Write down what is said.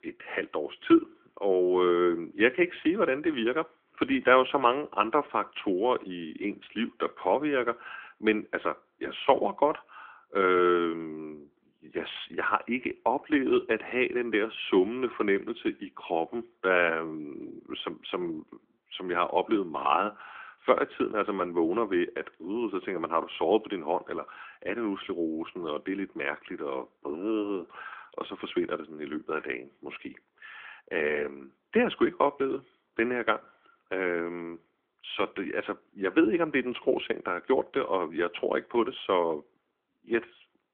et halvt års tid, og øh, jeg kan ikke sige, hvordan det virker, fordi der er jo så mange andre faktorer i ens liv, der påvirker, men altså, jeg sover godt. Øh, jeg, jeg har ikke oplevet at have den der summende fornemmelse i kroppen, der, som, som, som jeg har oplevet meget. Før i tiden, altså man vågner ved, at udud, så tænker man, har du såret på din hånd, eller er det rosen, og det er lidt mærkeligt, og og så forsvinder det sådan i løbet af dagen, måske. Øhm, det har jeg sgu ikke oplevet den her gang. Øhm, så det, altså, jeg ved ikke, om det er den skråseng, der har gjort det, og jeg tror ikke på det, så ja,